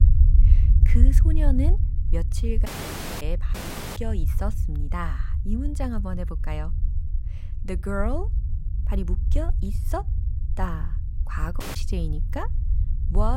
그 소녀는 며칠간 발이 묶여 있었습니다. 이 문장 한번 해 볼까요? The girl 발이 묶여 있었다. 과거 시제이니까